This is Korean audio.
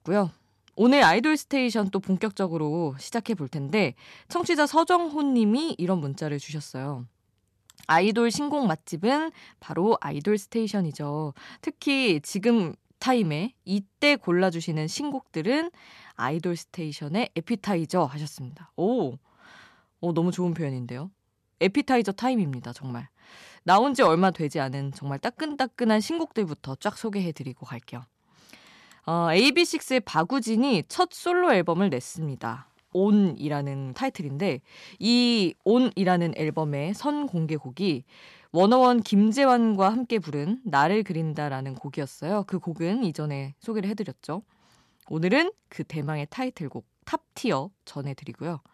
오늘 아이돌 스테이션 또 본격적으로 시작해 볼 텐데, 청취자 서정호 님이 이런 문자를 주셨어요. 아이돌 신곡 맛집은 바로 아이돌 스테이션이죠. 특히 지금 타임에 이때 골라주시는 신곡들은 아이돌 스테이션의 에피타이저 하셨습니다. 오! 오, 너무 좋은 표현인데요? 에피타이저 타임입니다, 정말. 나온 지 얼마 되지 않은 정말 따끈따끈한 신곡들부터 쫙 소개해 드리고 갈게요. 어, AB6IX의 박우진이 첫 솔로 앨범을 냈습니다. On이라는 타이틀인데 이 On이라는 앨범의 선 공개곡이 원어원 김재환과 함께 부른 나를 그린다라는 곡이었어요. 그 곡은 이전에 소개를 해드렸죠. 오늘은 그 대망의 타이틀곡 탑티어 전해드리고요.